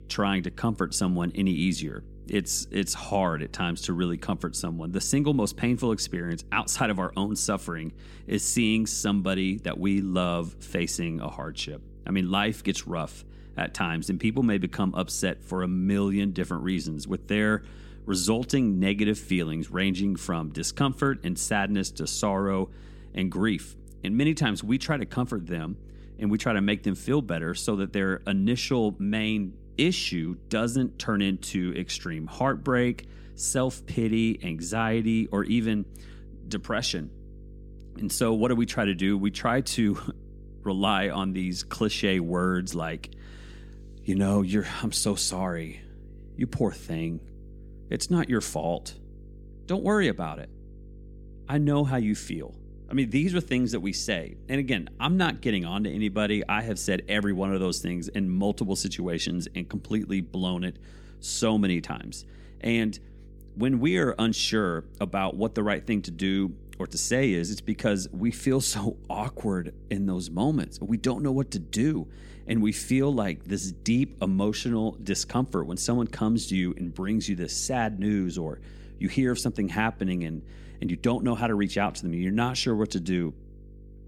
trying to comfort someone any easier. It's it's hard at times to really comfort someone. The single most painful experience outside of our own suffering is seeing somebody that we love facing a hardship. I mean, life gets rough at times and people may become upset for a million different reasons with their resulting negative feelings ranging from discomfort and sadness to sorrow and grief and many times we try to comfort them and we try to make them feel better so that their initial main issue doesn't turn into extreme heartbreak, self-pity, anxiety or even depression. And so what do we try to do? We try to rely on these cliche words like you know, you're I'm so sorry. You poor thing. It's not your fault. Don't worry about it. I know how you feel. I mean, these are things that we say. And again, I'm not getting on to anybody. I have said every one of those things in multiple situations and completely blown it so many times. And when we are unsure about what the right thing to do or to say is, it's because we feel so awkward in those moments. We don't know what to do. And we feel like this deep emotional discomfort when someone comes to you and brings you this sad news or, you hear of something happening and and you don't know how to reach out to them you're not sure what to do